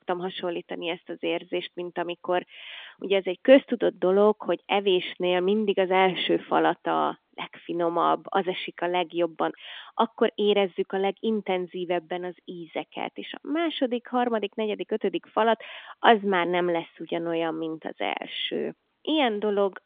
hasonlítani ezt az érzést, mint amikor, ugye ez egy köztudott dolog, hogy evésnél mindig az első falata legfinomabb, az esik a legjobban, akkor érezzük a legintenzívebben az ízeket. És a második, harmadik, negyedik, ötödik falat, az már nem lesz ugyanolyan, mint az első. Ilyen dolog